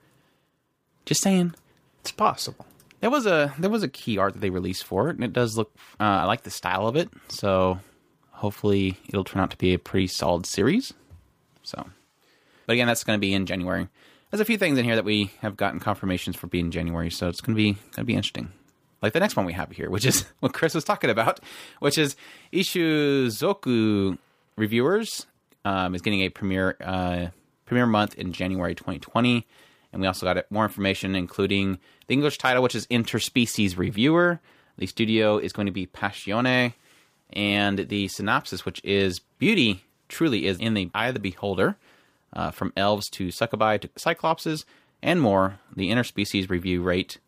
Just saying, it's possible. There was a there was a key art that they released for it, and it does look. Uh, I like the style of it, so hopefully it'll turn out to be a pretty solid series. So, but again, that's gonna be in January. There's a few things in here that we have gotten confirmations for being January, so it's gonna be going be interesting. Like the next one we have here, which is what Chris was talking about, which is Zoku Reviewers um, is getting a premiere uh, premiere month in January 2020, and we also got more information, including the English title, which is Interspecies Reviewer. The studio is going to be Passione, and the synopsis, which is Beauty truly is in the eye of the beholder. Uh, from elves to succubi to cyclopses and more the interspecies review rate